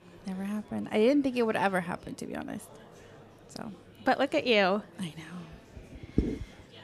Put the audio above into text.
never happened. I didn't think it would ever happen to be honest. so but look at you, I know